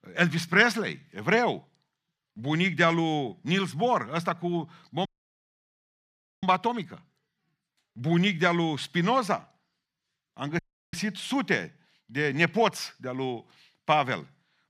Elvis Presley, evreu, bunic de-a lui Niels Bohr, ăsta cu bomba atomică, bunic de lui Spinoza, am găsit sute de nepoți de-a lui Pavel.